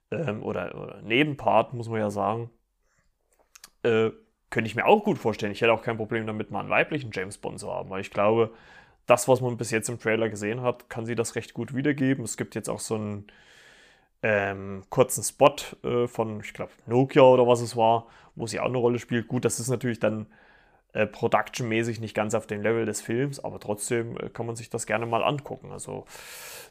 oder, oder Nebenpart, muss man ja sagen, äh, könnte ich mir auch gut vorstellen. Ich hätte auch kein Problem damit, mal einen weiblichen James Bond zu haben, weil ich glaube, das, was man bis jetzt im Trailer gesehen hat, kann sie das recht gut wiedergeben. Es gibt jetzt auch so ein. Ähm, kurzen Spot äh, von, ich glaube Nokia oder was es war, wo sie auch eine Rolle spielt, gut, das ist natürlich dann äh, production nicht ganz auf dem Level des Films, aber trotzdem äh, kann man sich das gerne mal angucken, also